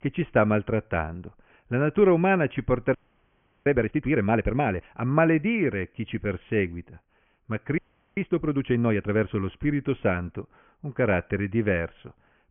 ci sta maltrattando. La natura umana ci porterebbe a restituire male per male, a maledire chi ci perseguita. Ma Cristo produce in noi attraverso lo Spirito Santo un carattere diverso,